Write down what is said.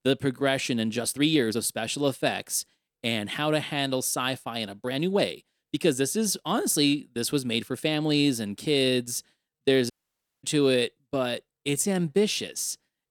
the progression in just 3 years of special effects and how to handle sci-fi in a brand new way. Because this is honestly, this was made for families and kids. There's adventure to it, but it's ambitious.